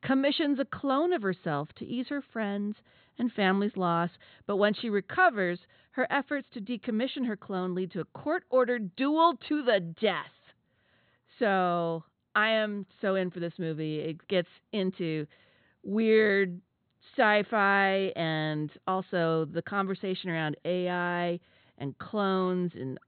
commissions a clone of herself to ease her friends and family's loss but when she recovers her efforts to decommission her clone lead to a court-ordered duel to the death so I am so in for this movie. It gets into weird sci-fi and also the conversation around AI and clones. And